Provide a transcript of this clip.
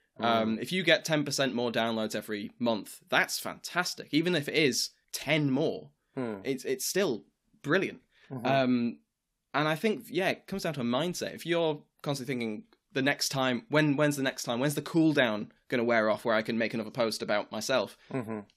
Um, if you get 10% more downloads every month, that's fantastic. Even if it is 10 more, mm-hmm. it's, it's still brilliant. Mm-hmm. Um, and I think, yeah, it comes down to a mindset. If you're Constantly thinking the next time when when's the next time when's the cooldown gonna wear off where I can make another post about myself